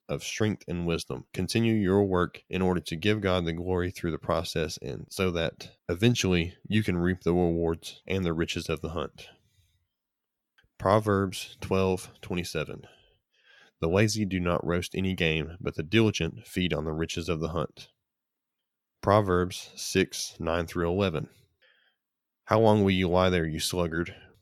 of strength and wisdom, continue your work in order to give God the glory through the process and so that eventually you can reap the rewards and the riches of the hunt. Proverbs twelve twenty-seven. The lazy do not roast any game, but the diligent feed on the riches of the hunt. Proverbs six, nine through eleven. How long will you lie there, you sluggard?